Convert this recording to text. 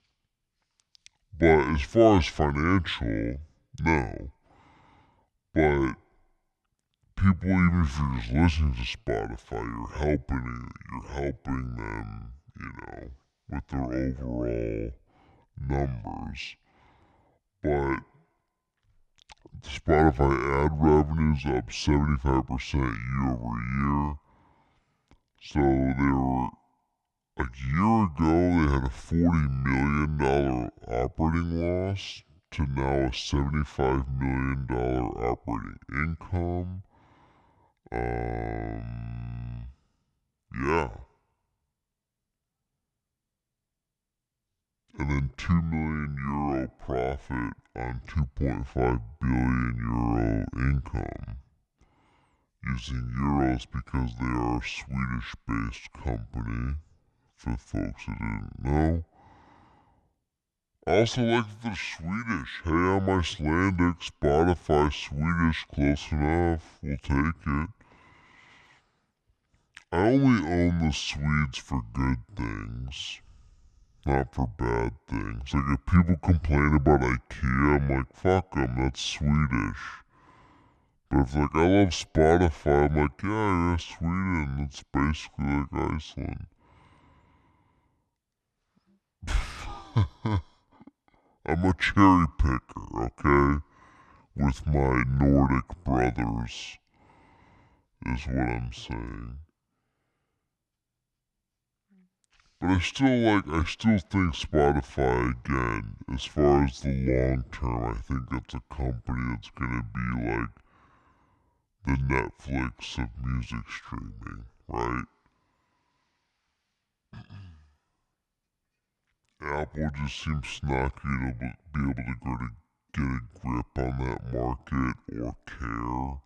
But as far as financial, no. But people even if you're just listening to Spotify, you're helping you're helping them, you know, with their overall numbers. But the Spotify ad revenues up seventy five percent year over year. So they were a year ago they had a forty million dollar operating loss to now a seventy five million dollar operating income. Um yeah. And then 2 million euro profit on 2.5 billion euro income using Euros because they are a Swedish based company, for folks that didn't know. I also like that they're Swedish. Hey, I'm Icelandic. Spotify Swedish, close enough. We'll take it. I only own the Swedes for good things, not for bad things. Like if people complain about IKEA, I'm like, fuck them, that's Swedish. But if like I love Spotify, I'm like, yeah, I guess Sweden. That's basically like Iceland. I'm a cherry picker, okay? With my Nordic brothers is what I'm saying, but I still like I still think Spotify again, as far as the long term, I think that's a company that's gonna be like the Netflix of music streaming, right? Apple just seems snocky to be able to to get a grip on that market or care,